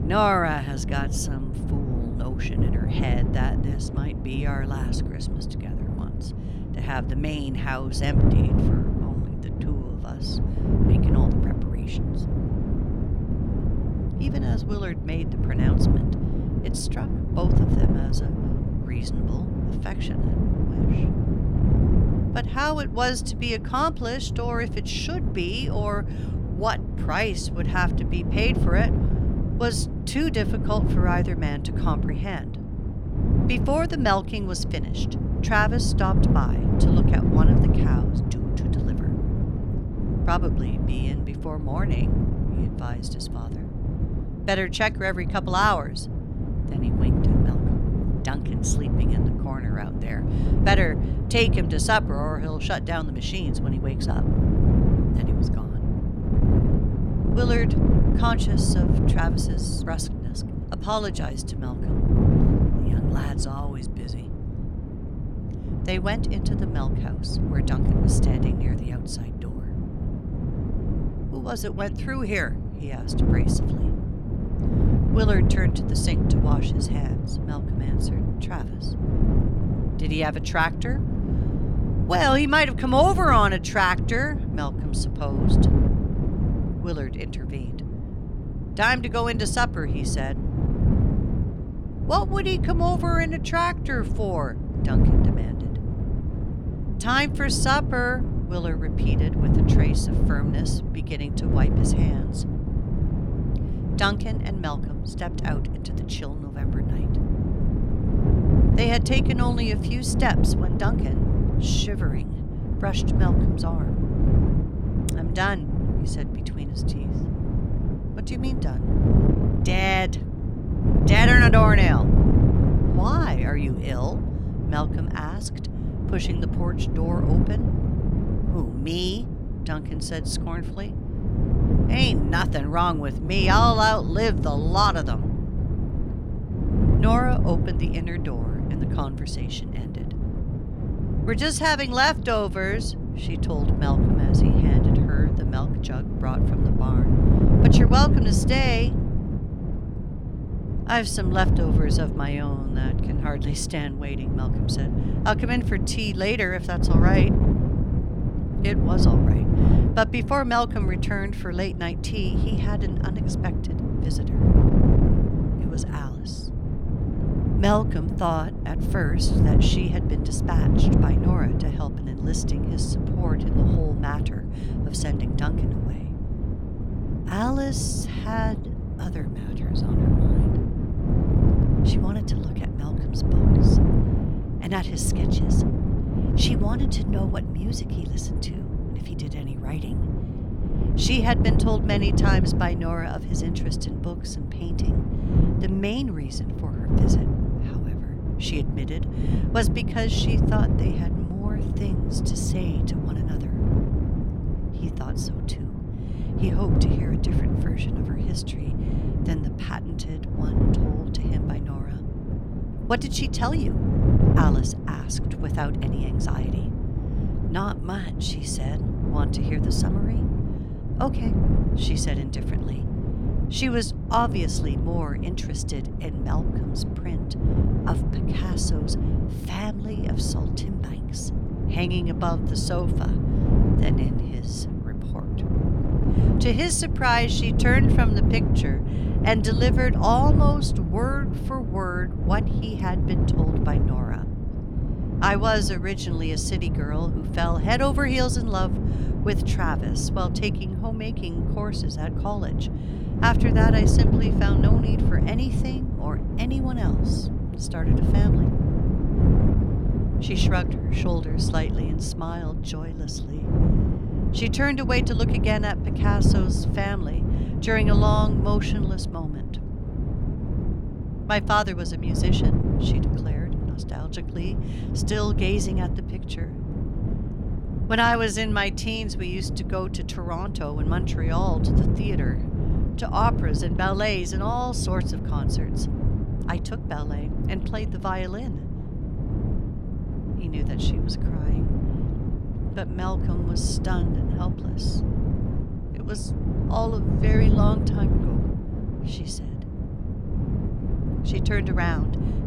nora has got some fool notion in her head that this might be our last christmas together once to have the main house emptied for only the two of us making all the preparations. even as willard made the pronouncement it struck both of them as a reasonable affectionate wish but how it was to be accomplished or if it should be or what price would have to be paid for it. Was too difficult for either man to comprehend. Before the milking was finished, Travis stopped by to look at one of the cows due to deliver. Probably be in before morning, he advised his father. Better check her every couple hours. Then he winked at Malcolm. Duncan's sleeping in the corner out there. Better take him to supper or he'll shut down the machines when he wakes up. Then he was gone. Willard conscious of Travis's brusqueness apologized to Malcolm the young lad's always busy they went into the milk house where Duncan was standing near the outside door who was it went through here he asked abrasively Willard turned to the sink to wash his hands Malcolm answered Travis did he have a tractor well he might have come over on a tractor Malcolm supposed Willard intervened Time to go in to supper, he said. What would he come over in a tractor for? Duncan demanded. Time for supper, Willer repeated with a trace of firmness, beginning to wipe his hands. Duncan and Malcolm stepped out into the chill November night. They had taken only a few steps when Duncan, shivering, brushed Malcolm's arm. I'm done, he said between his teeth. What do you mean, done? Dead. Dead in a doornail. Why are you ill? Malcolm asked, pushing the porch door open. Who, me? Duncan said scornfully. Ain't nothing wrong with me. I'll outlive the lot of them. Nora opened the inner door and the conversation ended. We're just having leftovers, she told Malcolm as he handed her the milk jug brought from the barn. But you're welcome to stay. I've some leftovers of my own that can hardly stand waiting, Malcolm said. I'll come in for tea later, if that's all right. It was all right. But before Malcolm returned for late night tea, he had an unexpected visitor. It was Alice. Malcolm thought at first that she had been dispatched by Nora to help in enlisting his support in the whole matter of sending Duncan away. Alice had other matters on her mind she wanted to look at Malcolm's books and at his sketches she wanted to know what music he listened to and if he did any writing she had been told many times by Nora of his interest in books and painting the main reason for her visit however she admitted was because she thought they had more things to say to one another he thought so too he hoped to hear a different version of her history, than the patented one told to him by Nora. What did she tell you? Alice asked without any anxiety. Not much, she said. Want to hear the summary? Okay, she said indifferently. She was obviously more interested in Malcolm's print of Picasso's Family of Saltimbanks hanging above the sofa, than in his report. To his surprise, she turned from the picture and delivered almost word for word what he had been told by Nora. I was originally a city girl who fell head over heels in love with Travis while taking homemaking courses at college. After that, I simply found no need for anything or anyone else and started a family. She shrugged her shoulders slightly and smiled joylessly. She turned away to look again at Picasso's family during a long, motionless moment. My father was a musician, she declared, nostalgically, still gazing at the picture. When I was in my teens, we used to go to Toronto and Montreal to the theatre, to operas and ballets and all sorts of concerts. I took ballet and played the violin. He knew that she was crying. But Malcolm was stunned and helpless. "It was all a very long time ago," she said. She turned around